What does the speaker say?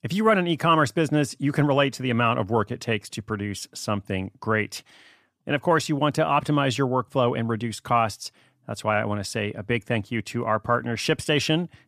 If you run an e-commerce business, you can relate to the amount of work it takes to produce something great. And of course, you want to optimize your workflow and reduce costs. That's why I want to say a big thank you to our partner ShipStation